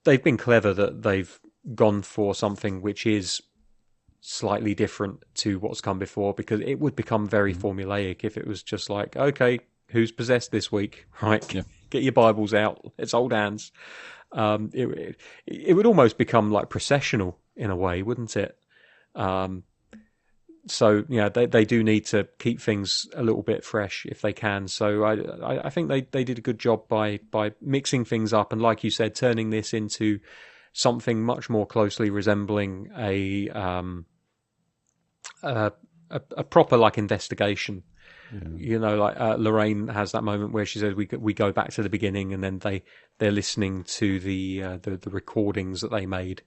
they've been clever that they've gone for something which is slightly different to what's come before because it would become very mm-hmm. formulaic if it was just like okay, who's possessed this week? Right, yeah. get your Bibles out. It's Old Hands. Um, it, it it would almost become like processional. In a way, wouldn't it? Um So yeah, they they do need to keep things a little bit fresh if they can. So I I, I think they, they did a good job by by mixing things up and like you said, turning this into something much more closely resembling a um a a, a proper like investigation. Mm-hmm. You know, like uh, Lorraine has that moment where she says we we go back to the beginning and then they they're listening to the uh, the the recordings that they made